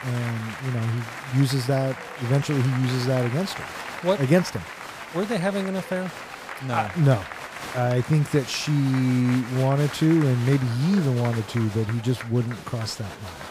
And, you know, he uses that, eventually, he uses that against her. What? Against him. Were they having an affair? No, uh, no. I think that she wanted to, and maybe he even wanted to, but he just wouldn't cross that line.